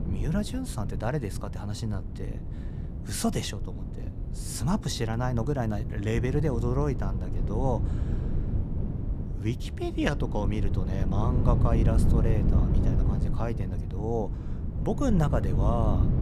三浦淳さんって誰ですかって話になって、嘘でしょと思って、スマップ知らないのぐらいなレベルで驚いたんだけど、ウィキペディアとかを見るとね、漫画家イラストレーターみたいな感じで書いてんだけど、僕の中では